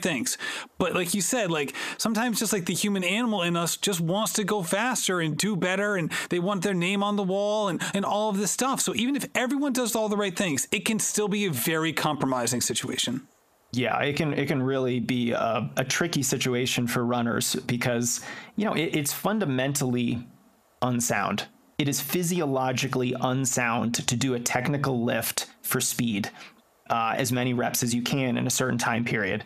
things but like you said like sometimes just like the human animal in us just wants to go faster and do better and they want their name on the wall and and all of this stuff so even if everyone does all the right things it can still be a very compromising situation yeah it can it can really be a, a tricky situation for runners because you know it, it's fundamentally unsound it is physiologically unsound to do a technical lift for speed uh, as many reps as you can in a certain time period.